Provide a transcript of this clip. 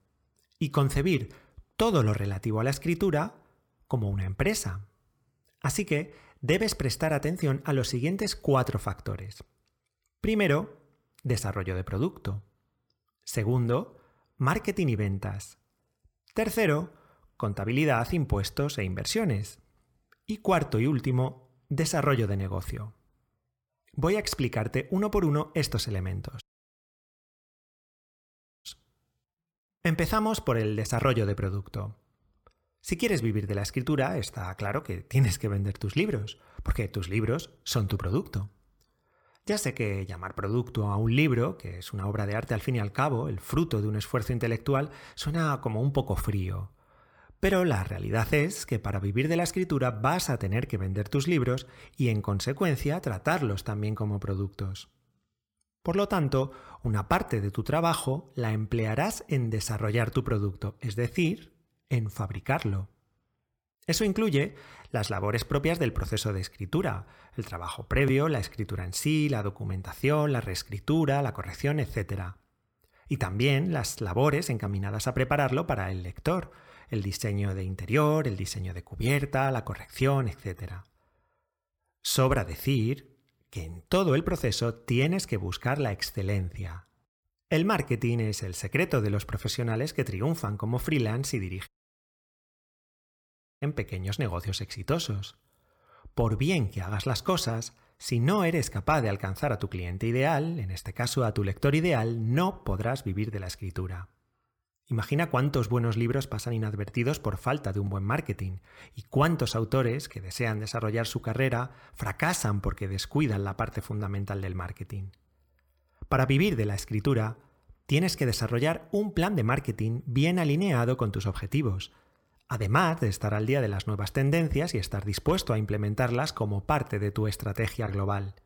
y concebir todo lo relativo a la escritura como una empresa. Así que debes prestar atención a los siguientes cuatro factores. Primero, desarrollo de producto. Segundo, marketing y ventas. Tercero, contabilidad, impuestos e inversiones. Y cuarto y último, desarrollo de negocio. Voy a explicarte uno por uno estos elementos. Empezamos por el desarrollo de producto. Si quieres vivir de la escritura, está claro que tienes que vender tus libros, porque tus libros son tu producto. Ya sé que llamar producto a un libro, que es una obra de arte al fin y al cabo, el fruto de un esfuerzo intelectual, suena como un poco frío. Pero la realidad es que para vivir de la escritura vas a tener que vender tus libros y en consecuencia tratarlos también como productos. Por lo tanto, una parte de tu trabajo la emplearás en desarrollar tu producto, es decir, en fabricarlo. Eso incluye las labores propias del proceso de escritura, el trabajo previo, la escritura en sí, la documentación, la reescritura, la corrección, etc. Y también las labores encaminadas a prepararlo para el lector, el diseño de interior, el diseño de cubierta, la corrección, etc. Sobra decir que en todo el proceso tienes que buscar la excelencia. El marketing es el secreto de los profesionales que triunfan como freelance y dirigen pequeños negocios exitosos. Por bien que hagas las cosas, si no eres capaz de alcanzar a tu cliente ideal, en este caso a tu lector ideal, no podrás vivir de la escritura. Imagina cuántos buenos libros pasan inadvertidos por falta de un buen marketing y cuántos autores que desean desarrollar su carrera fracasan porque descuidan la parte fundamental del marketing. Para vivir de la escritura, tienes que desarrollar un plan de marketing bien alineado con tus objetivos, además de estar al día de las nuevas tendencias y estar dispuesto a implementarlas como parte de tu estrategia global.